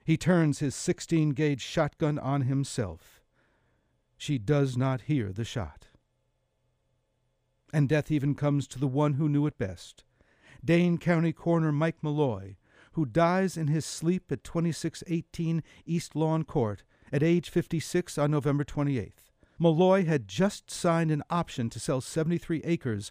he turns his sixteen gauge shotgun on himself. She does not hear the shot. And death even comes to the one who knew it best. Dane County Coroner Mike Malloy, who dies in his sleep at 2618 East Lawn Court at age 56 on November 28th. Malloy had just signed an option to sell 73 acres